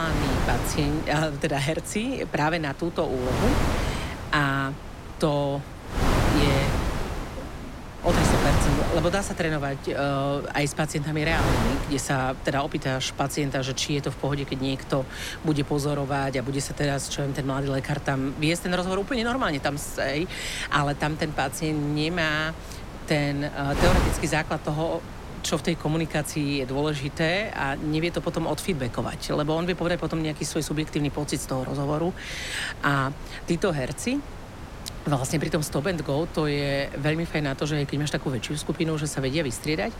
pacienti, teda herci práve na túto úlohu. A to je O 300%. Lebo dá sa trénovať uh, aj s pacientami reálnymi, kde sa teda opýtaš pacienta, že či je to v pohode, keď niekto bude pozorovať a bude sa teraz, čo viem, ten mladý lekár tam vies ten rozhovor úplne normálne tam sej, ale tam ten pacient nemá ten uh, teoretický základ toho, čo v tej komunikácii je dôležité a nevie to potom odfeedbackovať. Lebo on vie povedať potom nejaký svoj subjektívny pocit z toho rozhovoru. A títo herci... Vlastne pri tom Stop and Go to je veľmi fajn na to, že keď máš takú väčšiu skupinu, že sa vedia vystriedať.